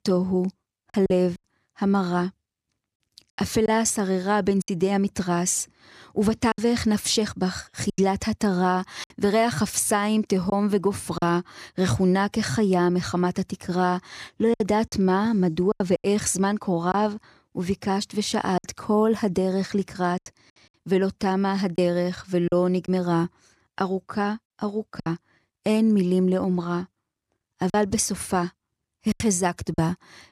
הלב, המרה. אפלה שררה בין שידי המתרס, ובתווך נפשך בך, חדלת התרה, וריח אפסיים תהום וגופרה, רכונה כחיה מחמת התקרה, לא ידעת מה, מדוע ואיך זמן כה רב, וביקשת ושאלת כל הדרך לקראת, ולא תמה הדרך ולא נגמרה, ארוכה ארוכה. אין מילים לאומרה, אבל בסופה החזקת בה,